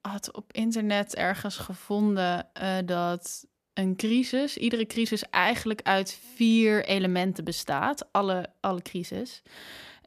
had op internet ergens gevonden uh, dat. Een crisis, iedere crisis eigenlijk uit vier elementen bestaat. Alle, alle crisis.